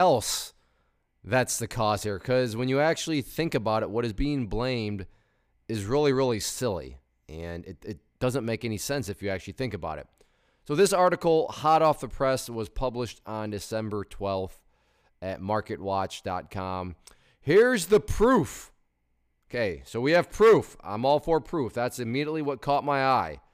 else that's the cause here because when you actually think about it what is being blamed is really really silly and it, it doesn't make any sense if you actually think about it so this article hot off the press was published on december 12th at marketwatch.com here's the proof okay so we have proof i'm all for proof that's immediately what caught my eye